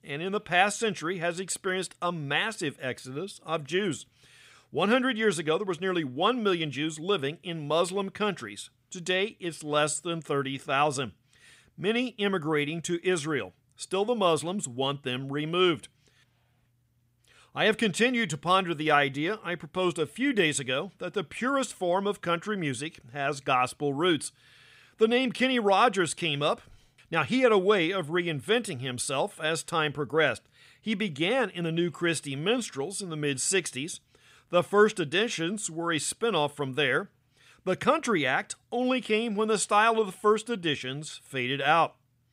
and in the past century has experienced a massive exodus of Jews. One hundred years ago, there was nearly one million Jews living in Muslim countries. Today, it's less than 30,000. Many immigrating to Israel. Still, the Muslims want them removed i have continued to ponder the idea i proposed a few days ago that the purest form of country music has gospel roots the name kenny rogers came up. now he had a way of reinventing himself as time progressed he began in the new christie minstrels in the mid sixties the first editions were a spin off from there the country act only came when the style of the first editions faded out